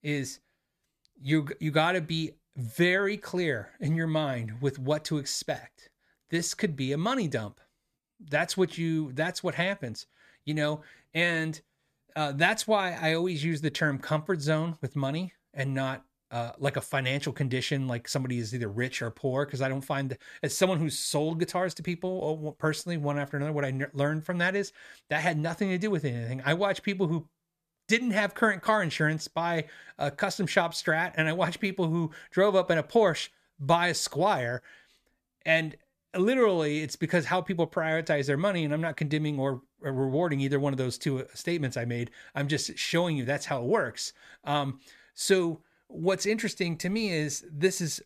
is you you got to be very clear in your mind with what to expect. This could be a money dump. That's what you. That's what happens. You know, and uh, that's why I always use the term comfort zone with money and not uh, like a financial condition, like somebody is either rich or poor, because I don't find as someone who's sold guitars to people personally, one after another, what I learned from that is that had nothing to do with anything. I watch people who didn't have current car insurance buy a custom shop Strat and I watched people who drove up in a Porsche buy a Squire and literally it's because how people prioritize their money and i'm not condemning or rewarding either one of those two statements i made i'm just showing you that's how it works um, so what's interesting to me is this is